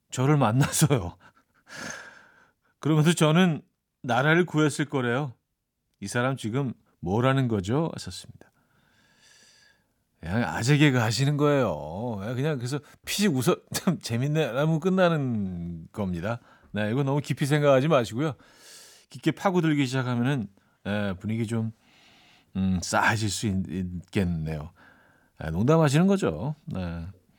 저를 만나서요. 그러면서 저는 나라를 구했을 거래요. 이 사람 지금 뭐라는 거죠? 하셨습니다. 아재 개그 하시는 거예요 그냥 그래서 피식 웃어 참 재밌네 라면 끝나는 겁니다 네, 이거 너무 깊이 생각하지 마시고요 깊게 파고들기 시작하면은 네, 분위기 좀 쌓아질 음, 수 있겠네요 네, 농담하시는 거죠 네.